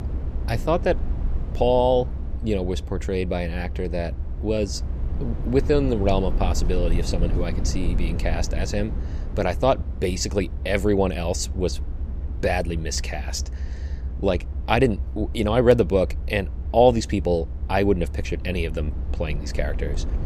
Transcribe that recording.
i thought that paul, you know, was portrayed by an actor that was within the realm of possibility of someone who i could see being cast as him. but i thought basically everyone else was badly miscast. like, i didn't, you know, i read the book and all these people, i wouldn't have pictured any of them playing these characters,